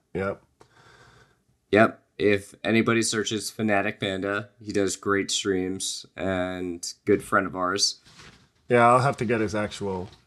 yep, yep. If anybody searches fanatic panda, he does great streams and good friend of ours yeah i'll have to get his actual